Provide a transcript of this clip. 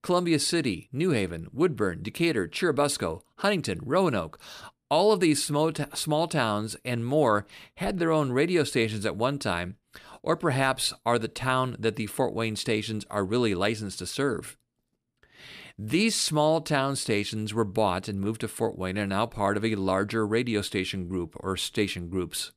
Columbia City, New Haven, Woodburn, Decatur, Churubusco, Huntington, Roanoke. All of these small, t- small towns and more had their own radio stations at one time or perhaps are the town that the Fort Wayne stations are really licensed to serve. These small town stations were bought and moved to Fort Wayne and are now part of a larger radio station group or station groups.